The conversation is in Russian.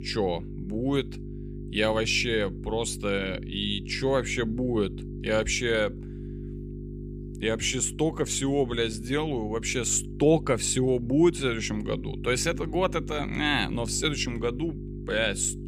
что будет. Я вообще просто... И что вообще будет? Я вообще... Я вообще столько всего, блядь, сделаю. Вообще столько всего будет в следующем году. То есть этот год это... Но в следующем году бля,